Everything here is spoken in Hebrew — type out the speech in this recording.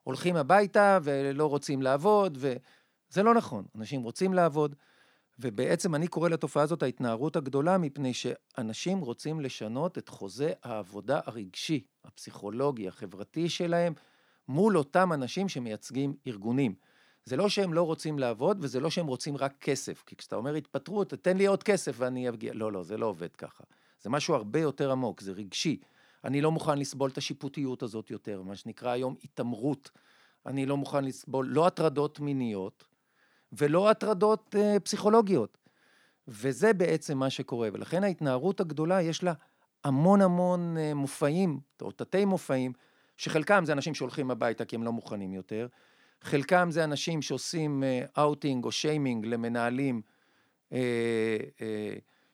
הולכים הביתה ולא רוצים לעבוד, וזה לא נכון, אנשים רוצים לעבוד. ובעצם אני קורא לתופעה הזאת ההתנערות הגדולה, מפני שאנשים רוצים לשנות את חוזה העבודה הרגשי, הפסיכולוגי, החברתי שלהם, מול אותם אנשים שמייצגים ארגונים. זה לא שהם לא רוצים לעבוד, וזה לא שהם רוצים רק כסף. כי כשאתה אומר התפטרות, תתן לי עוד כסף ואני אגיע... לא, לא, זה לא עובד ככה. זה משהו הרבה יותר עמוק, זה רגשי. אני לא מוכן לסבול את השיפוטיות הזאת יותר, מה שנקרא היום התעמרות. אני לא מוכן לסבול, לא הטרדות מיניות. ולא הטרדות פסיכולוגיות, וזה בעצם מה שקורה, ולכן ההתנערות הגדולה יש לה המון המון מופעים, או תתי מופעים, שחלקם זה אנשים שהולכים הביתה כי הם לא מוכנים יותר, חלקם זה אנשים שעושים אאוטינג או שיימינג למנהלים